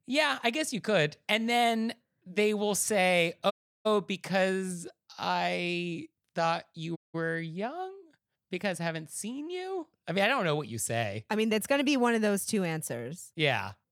Yeah, I guess you could. And then they will say, oh, because I. Thought you were young because I haven't seen you. I mean, I don't know what you say. I mean, that's gonna be one of those two answers. Yeah.